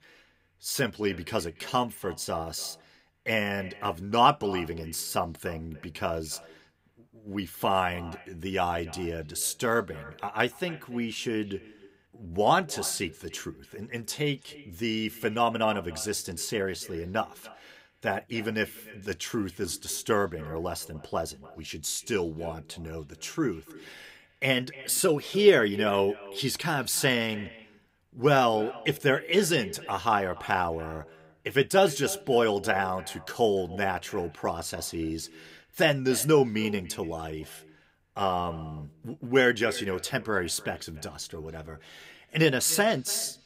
simply because it comforts us and of not believing in something because. We find the idea disturbing. I think we should want to seek the truth and, and take the phenomenon of existence seriously enough that even if the truth is disturbing or less than pleasant, we should still want to know the truth. And so here, you know, he's kind of saying, well, if there isn't a higher power, if it does just boil down to cold natural processes, then there's no meaning to life. Um, we're just, you know, temporary specks of dust or whatever. And in a sense,